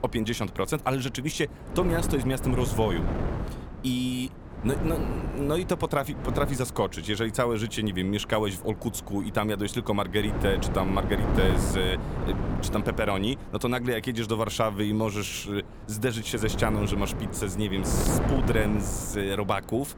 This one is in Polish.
o 50%, ale rzeczywiście to miasto jest miastem rozwoju. I no, no, no i to potrafi, potrafi zaskoczyć. Jeżeli całe życie, nie wiem, mieszkałeś w Olkucku i tam jadłeś tylko margeritę, czy tam margeritę z, czy tam peperoni, no to nagle jak jedziesz do Warszawy i możesz zderzyć się ze ścianą, że masz pizzę z, nie wiem, z pudrem, z robaków